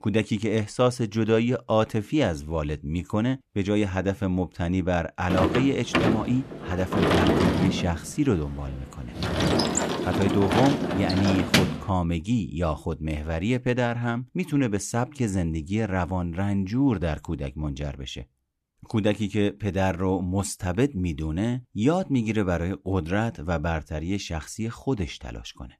کودکی که احساس جدایی عاطفی از والد میکنه به جای هدف مبتنی بر علاقه اجتماعی هدف برتری شخصی رو دنبال میکنه. خطای دوم یعنی خودکامگی یا خودمهوری پدر هم میتونه به سبک زندگی روان رنجور در کودک منجر بشه. کودکی که پدر رو مستبد میدونه یاد میگیره برای قدرت و برتری شخصی خودش تلاش کنه.